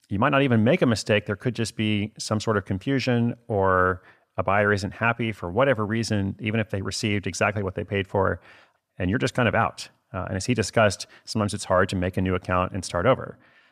you might not even make a mistake. There could just be some sort of confusion or. A buyer isn't happy for whatever reason, even if they received exactly what they paid for, and you're just kind of out. Uh, and as he discussed, sometimes it's hard to make a new account and start over.